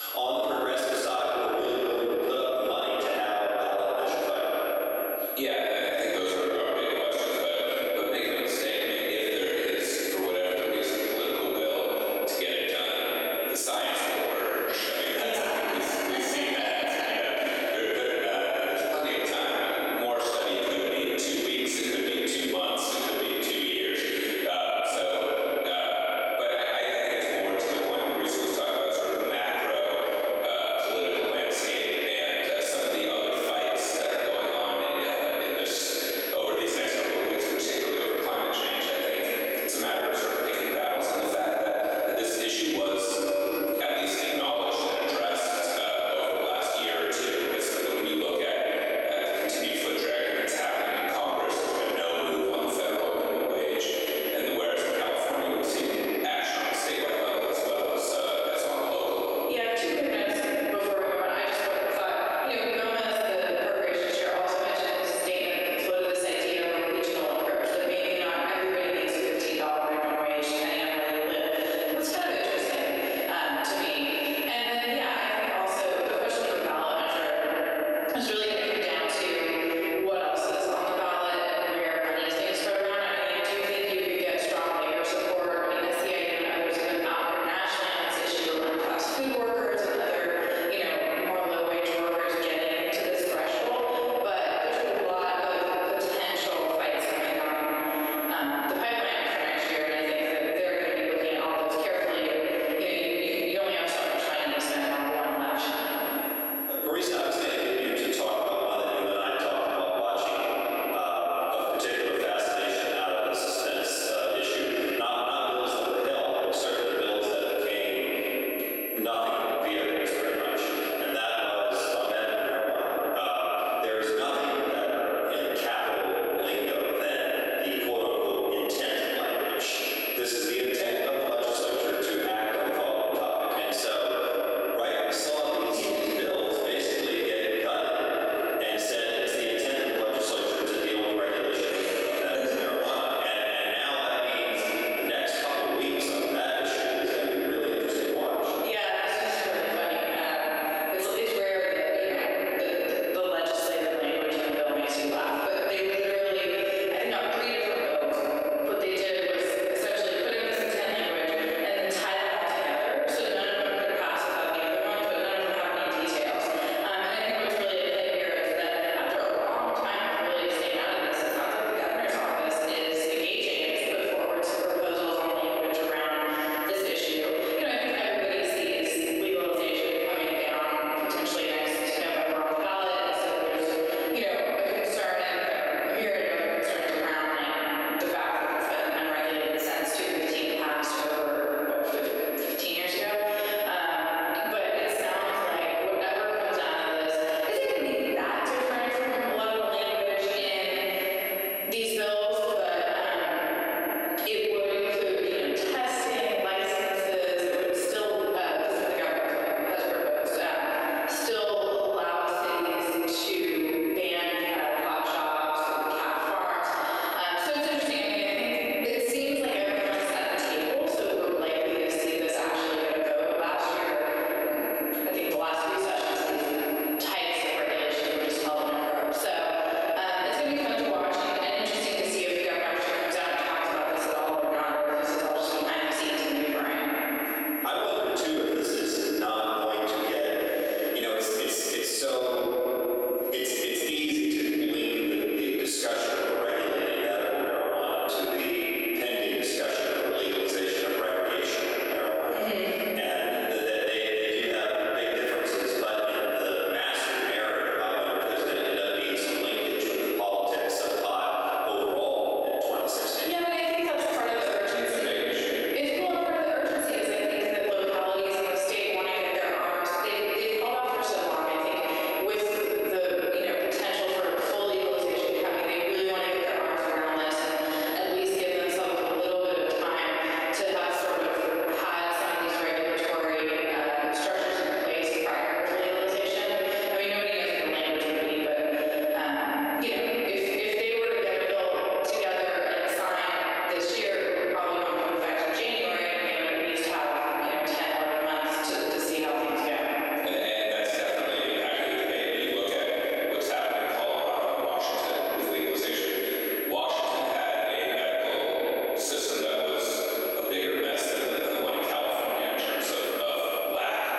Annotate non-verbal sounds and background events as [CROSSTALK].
on the progressive side who are really willing to put up the money to have a ballot measure fight yeah I think those are, are big questions but but make no mistake. I mean, if there is, for whatever the reason, political will to get it done, the science will emerge. I mean that's [LAUGHS] yeah. I think we we see that you know there, there, uh, there's plenty of time. more study could mean two weeks. It could mean two months, it could mean two years. Um, so um, but i I think it's more to the point Marisa was talking about, sort of the macro. Uh, political landscape and uh, some of the other fights that are going on uh, in this over these next couple of weeks particularly over climate change i think it's a matter of sort of picking battles and the fact that that this issue was at least acknowledged and addressed um, over the last year or two and when you look at at the continued foot dragging that's happening in Congress there's been no move on the federal minimum wage and whereas in california we've seen action on the statewide level as well as uh, as on the local level yeah two quick notes before we move on i just want, thought you know gomez the appropriations chair also mentioned in his statement floated this idea of a regional approach that maybe not everybody needs a $15 minimum wage depending on where you live that's kind of interesting um, to me and then yeah i think also the question of a ballot measure it's really going to come down to what else is on the ballot and where money is being spread around. I mean, I do think you could get strong labor support. I mean, SEIU and others have been out here nationally on this issue around fast food workers and other, you know, more low wage workers getting to this threshold. But there's a lot of potential fights coming down um, the pipeline for next year. And I think that they're going to be looking at all those carefully. And, you know, you, you, you only have so much money to spend on one election. Marisa, I was going to get you to talk about one that you and I talked about watching, uh, of particular fascination out of the suspense uh, issue—not not bills that were held, but certainly bills that became nothing vehicles, pretty much. And that was on medical marijuana. Um, there is nothing better in capital lingo than the quote-unquote intent language. This is the intent of the legislature to act on the following topic, and so. Right, we saw these yeah. these bills basically get gutted and said it's the intent of the legislature to deal with regulation of, of medical [LAUGHS] marijuana and, and now that means the next couple of weeks on that issue is gonna be really interesting to watch. Yeah, this is really funny. Um, it's it's rare that, you know, the, the the legislative language in a bill makes you laugh. But they literally I think on three different bills. What they did was essentially put in this intent language and then tie them all together so none of them could pass without the other ones, but none of them have any details. Um, and I think what's really at play here is that after a long time of really staying out of this, it sounds like the governor's office is engaging and has put forward some proposals on language around this issue. You know, I think everybody sees legalization coming down potentially next November on the ballot. And so there's, you know, a concern, and, and there are a myriad of other concerns around like, the fact that it's been unregulated since 215 passed over what 15 years ago um, but it sounds like whatever comes out of this isn't going to be that different from a lot of the language in these bills but um it would include you know testing licenses it would still uh, this is what the governor lo- has proposed um, still allow cities to ban uh, pot shops. It would cap farms. Um, so it's interesting. I mean, I think it seems like everyone's at the table, so we're likely to see this actually get a vote. Last year, and I think the last few sessions, these types of regulations were just held in a probe. So um, it's going to be fun to watch and, and interesting to see if the governor actually comes out and talks about this at all or not, or if this is all just behind-the-scenes maneuvering. I wonder, too, if this is not going to get you know it's it's it's so it's it's easy to link the the discussion over regulating medical marijuana to the pending discussion over legalization of recreational marijuana mm-hmm. And that the, they they do have big differences, but in the master narrative, I wonder if there's going to end up being some linkage with the politics of pot overall in 2016. Yeah, I mean, I think that's it's, part of it's the a, urgency. It's a big issue. It's, well, and part of the urgency is I think that localities in the state want to get their arms. They've they've held off for so long. I think with the you know potential for full legalization coming, they really want to get their arms around this and at least give themselves a little bit of time to have sort of had some of these regulatory uh, structures in place prior to legalization i mean nobody knows what the language would be but um, you know if if they were to get a bill together and signed this year it would probably go into effect in january and they would at least have you know 10 11 months to, to see how things go and, and that's definitely impacting the debate i mean you look at what's happened in colorado and washington with legalization washington had a medical system that was a bigger mess than than the one in California in terms of, of lack